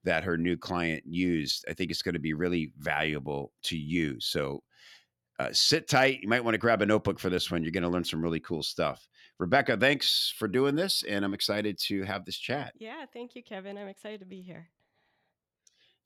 that her new client used, I think it's gonna be really valuable to you. So uh, sit tight. You might wanna grab a notebook for this one. You're gonna learn some really cool stuff. Rebecca, thanks for doing this, and I'm excited to have this chat. Yeah, thank you, Kevin. I'm excited to be here.